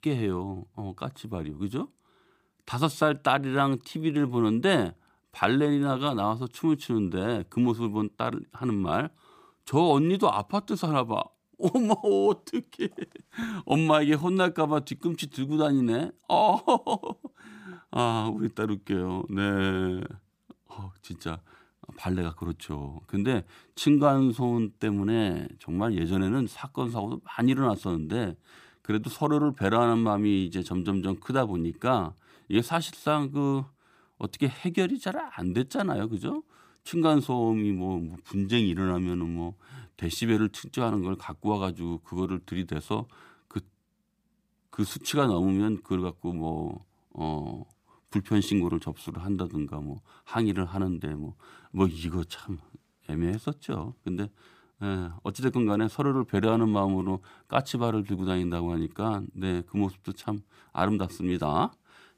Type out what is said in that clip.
해요. 어, 까치발이요 그죠? 다섯 살 딸이랑 TV를 보는데 발레리나가 나와서 춤을 추는데 그 모습 을본딸 하는 말저 언니도 아파트 살아봐. 어머 어떻게 엄마에게 혼날까 봐 뒤꿈치 들고 다니네. 아 우리 따를게요. 네 어, 진짜. 발레가 그렇죠. 근데 층간 소음 때문에 정말 예전에는 사건 사고도 많이 일어났었는데, 그래도 서로를 배려하는 마음이 이제 점점 크다 보니까, 이게 사실상 그 어떻게 해결이 잘안 됐잖아요. 그죠? 층간 소음이 뭐 분쟁이 일어나면은 뭐 대시벨을 측정하는 걸 갖고 와 가지고 그거를 들이대서 그그 그 수치가 넘으면 그걸 갖고 뭐 어. 불편 신고를 접수를 한다든가 뭐 항의를 하는데 뭐뭐 이거 참 애매했었죠. 근데 어찌됐건 간에 서로를 배려하는 마음으로 까치발을 들고 다닌다고 하니까 네그 모습도 참 아름답습니다.